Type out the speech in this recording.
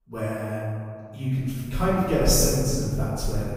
where. You can kind of get a sense of that's where the